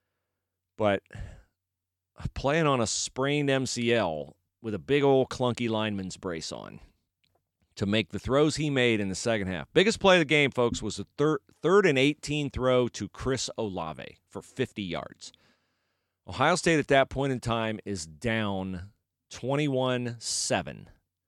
but playing on a sprained MCL with a big old clunky lineman's brace on to make the throws he made in the second half. Biggest play of the game, folks, was a thir- third and 18 throw to Chris Olave for 50 yards. Ohio State at that point in time is down 21 7.